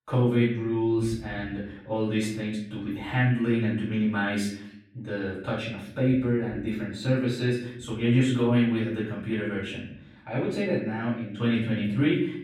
COVID rules and all these things to do with handling and to minimize the touching of paper and different services. So we are just going with the computer version. I would say that now in